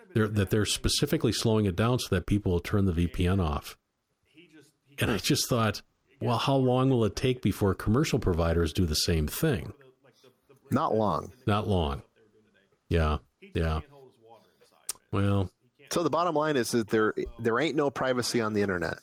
they that they're specifically slowing it down so that people will turn the VPN off. And I just thought, well, how long will it take before commercial providers do the same thing? Not long. Not long. Yeah, yeah. Well, so the bottom line is that there there ain't no privacy on the internet.